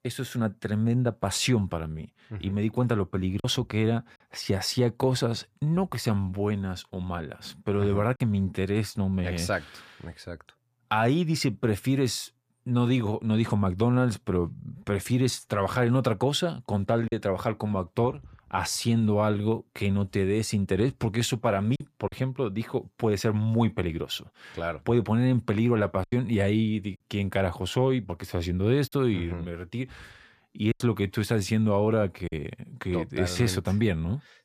eso es una tremenda pasión para mí uh-huh. y me di cuenta de lo peligroso que era si hacía cosas no que sean buenas o malas pero uh-huh. de verdad que mi interés no me exacto exacto ahí dice prefieres no digo no dijo McDonalds pero prefieres trabajar en otra cosa con tal de trabajar como actor Haciendo algo que no te dé ese interés, porque eso para mí, por ejemplo, dijo, puede ser muy peligroso. Claro. Puede poner en peligro la pasión y ahí, ¿quién carajo soy? ¿Por qué estoy haciendo esto? Y uh-huh. me retiro Y es lo que tú estás diciendo ahora que, que es eso también, ¿no?